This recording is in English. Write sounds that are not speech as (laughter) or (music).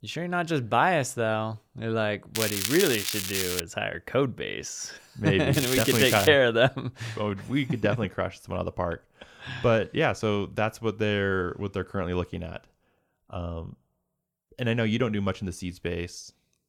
You Sure you're not just biased though, they are like what he really should do is hire code base Maybe. (laughs) and we definitely definitely could take kinda, care of them. (laughs) well, we could definitely crush someone out of the park, but yeah, so that's what they're what they're currently looking at um, and I know you don't do much in the seed space,